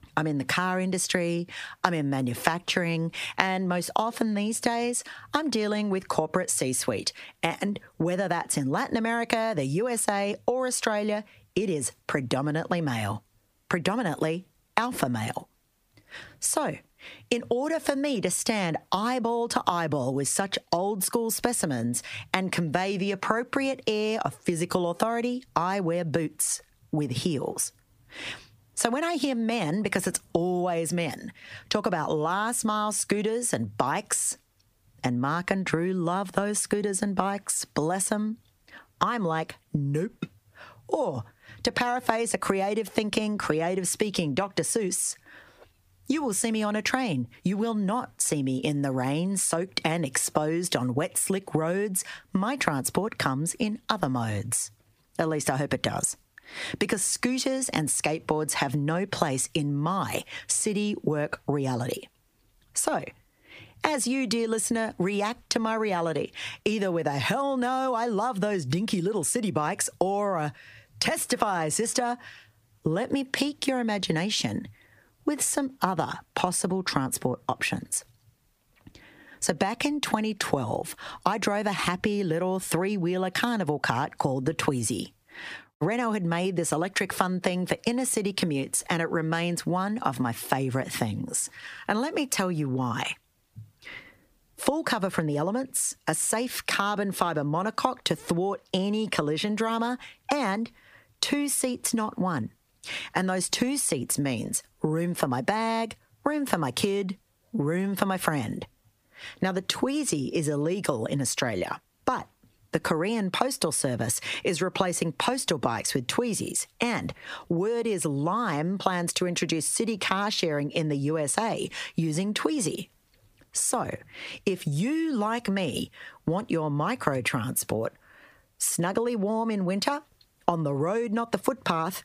I'm in the car industry, I'm in manufacturing, and most often these days, I'm dealing with corporate C suite. And whether that's in Latin America, the USA, or Australia, it is predominantly male, predominantly alpha male. So, in order for me to stand eyeball to eyeball with such old school specimens and convey the appropriate air of physical authority, I wear boots with heels. So, when I hear men, because it's always men, talk about last mile scooters and bikes, and Mark and Drew love those scooters and bikes, bless them, I'm like, nope. Or, to paraphrase a creative thinking, creative speaking Dr. Seuss, you will see me on a train. You will not see me in the rain, soaked and exposed on wet, slick roads. My transport comes in other modes. At least I hope it does. Because scooters and skateboards have no place in my city work reality. So, as you, dear listener, react to my reality, either with a hell no, I love those dinky little city bikes, or a Testify, sister. Let me pique your imagination with some other possible transport options. So back in 2012, I drove a happy little three-wheeler carnival cart called the Tweezy. Renault had made this electric fun thing for inner city commutes, and it remains one of my favorite things. And let me tell you why. Full cover from the elements, a safe carbon fiber monocoque to thwart any collision drama, and Two seats, not one. And those two seats means room for my bag, room for my kid, room for my friend. Now, the Tweezy is illegal in Australia, but the Korean Postal Service is replacing postal bikes with Tweezies, and word is Lime plans to introduce city car sharing in the USA using Tweezy. So, if you, like me, want your micro transport snuggly warm in winter, on the road, not the footpath,